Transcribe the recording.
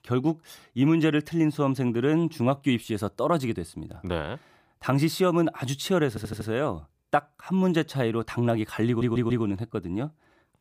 결국 이 문제를 틀린 수험생들은 중학교 입시에서 떨어지게 됐습니다 네. 당시 시험은 아주 치열해서요 딱한 문제 차이로 당락이 갈리고는 했거든요